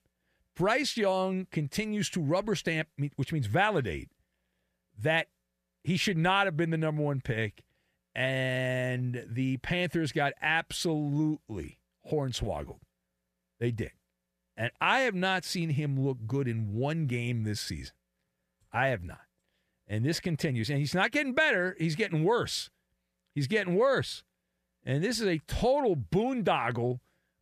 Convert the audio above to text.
Bryce Young continues to rubber stamp, which means validate that he should not have been the number one pick. And the Panthers got absolutely hornswoggled. They did. And I have not seen him look good in one game this season. I have not. And this continues. And he's not getting better. He's getting worse. He's getting worse. And this is a total boondoggle